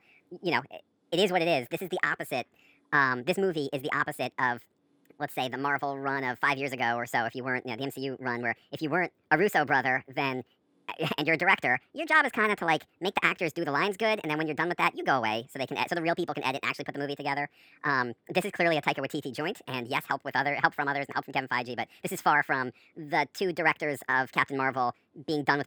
you know, it, it is what it is. This is the opposite. Um, this movie is the opposite of, let's say, the Marvel run of five years ago or so. If you weren't, you know, the MCU run, where if you weren't a Russo brother, then and you're a director, your job is kind of to like make the actors do the lines good. And then when you're done with that, you go away so they can, ed- so the real people can edit and actually put the movie together. Um, this is clearly a Taika Waititi joint and yes, help with other help from others and help from Kevin Feige. But this is far from the two directors of captain Marvel being done